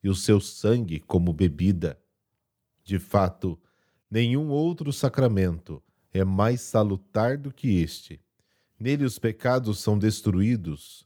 e o seu sangue como bebida de fato nenhum outro sacramento é mais salutar do que este nele os pecados são destruídos